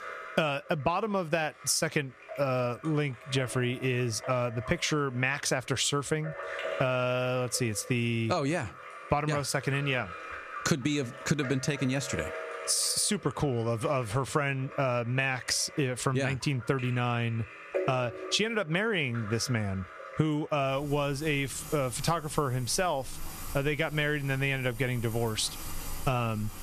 uh, at bottom of that second uh, link, Jeffrey, is uh, the picture Max after surfing. Uh, let's see, it's the oh yeah, bottom yeah. row, second in. Yeah, could be a, could have been taken yesterday. S- super cool of of her friend uh, Max uh, from yeah. 1939. Uh, she ended up marrying this man who uh, was a, f- a photographer himself. Uh, they got married and then they ended up getting divorced. Um,